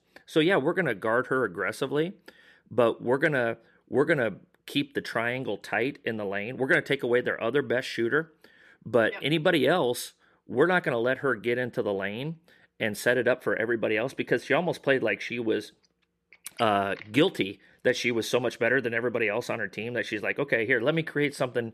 So yeah, we're going to guard her aggressively, but we're gonna we're gonna keep the triangle tight in the lane. We're going to take away their other best shooter, but yep. anybody else, we're not going to let her get into the lane and set it up for everybody else because she almost played like she was uh guilty that she was so much better than everybody else on her team that she's like, "Okay, here, let me create something